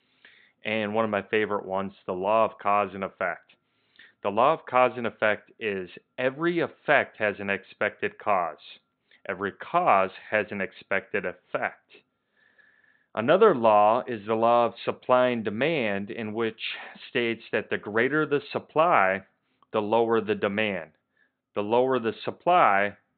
and one of my favorite ones the law of cause and effect the law of cause and effect is every effect has an expected cause every cause has an expected effect another law is the law of supply and demand in which states that the greater the supply the lower the demand the lower the supply